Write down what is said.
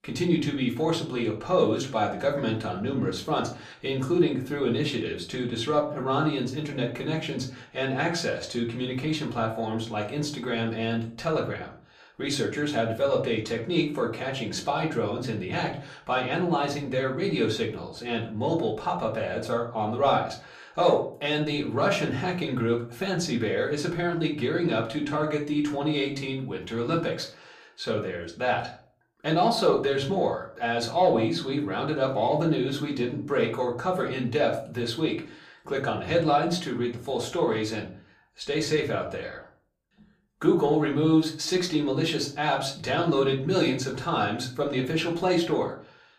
continue to be forcibly opposed by the government on numerous fronts, including through initiatives to disrupt Iranians' internet connections and access to communication platforms like Instagram and Telegram. Researchers have developed a technique for catching spy drones in the act by analyzing their radio signals, and mobile pop-up ads are on the rise. Oh, and the Russian hacking group Fancy Bear is apparently gearing up to target the 2018 Winter Olympics. So there's that. And also, there's more. As always, we've rounded up all the news we didn't break or cover in depth this week. Click on the headlines to read the full stories and stay safe out there. Google removes 60 malicious apps downloaded millions of times from the official Play Store.